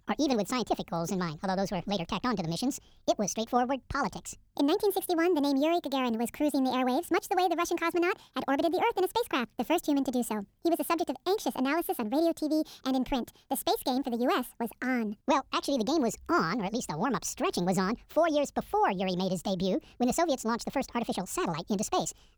or even with scientific goals in mind, although those were later tacked on to the missions. It was straightforward politics. In 1961, the name Yuri Gagarin was cruising the airwaves, much the way the Russian cosmonaut had orbited the Earth in a spacecraft, the first human to do so. He was the subject of anxious analysis on radio, TV, and in print. The space game for the U.S. was on. Well, actually, the game was on, or at least the warm up stretching was on, four years before Yuri made his debut when the Soviets launched the first artificial satellite into space.